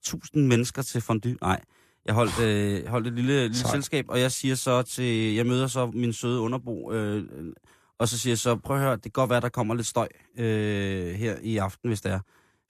mennesker til fondy. Nej, jeg holdt, øh, holdt, et lille, lille Sej. selskab, og jeg siger så til, jeg møder så min søde underbo, øh, og så siger jeg så, prøv at høre, det kan godt være, der kommer lidt støj øh, her i aften, hvis det er.